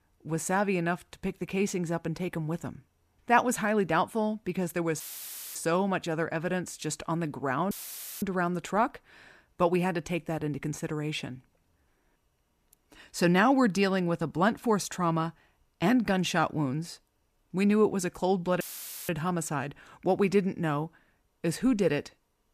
was savvy enough to pick the casings up and take them with them. That was highly doubtful because there was so much other evidence just on the ground around the truck, but we had to take that into consideration. So now we're dealing with a blunt force trauma and gunshot wounds. We knew it was a cold blooded homicide. What we didn't know is who did it